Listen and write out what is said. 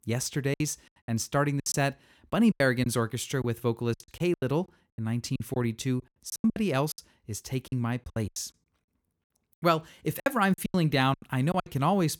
Yesterday's, and starting the set. Bunny Berrigan's Orchestra with vocalist Kay Little in 1942. Somebody else is taking my place. Well, if ever I'm feeling down, I know I can always